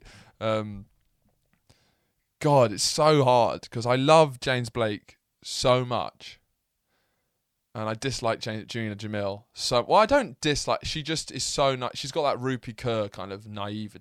um god it's so hard because i love James Blake so much and I dislike Junia Jamil. So, well, I don't dislike. She just is so. Na- she's got that Rupi Kerr kind of